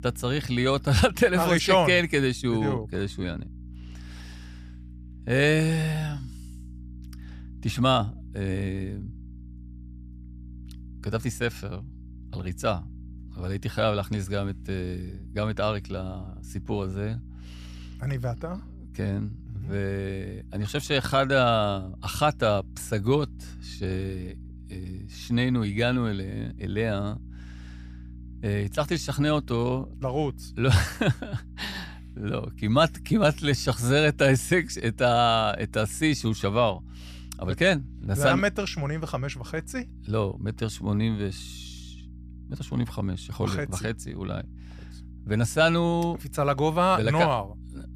צריך להיות על הטלפון שכן, כדי שהוא, כדי שהוא יענה. תשמע, כתבתי ספר על ריצה, אבל הייתי חייב להכניס גם את אריק לסיפור הזה. אני ואתה? כן, ואני חושב שאחת הפסגות ש... שנינו הגענו אליה, הצלחתי לשכנע אותו. לרוץ. לא, כמעט, כמעט לשחזר את ההישג, את, את השיא שהוא שבר. אבל כן, ו... נסע... זה היה מטר שמונים וחמש וחצי? לא, מטר שמונים וש... מטר שמונים וחמש, יכול להיות, וחצי. וחצי אולי. חצי. ונסענו... מפיצה לגובה, ולק... נוער. נוער.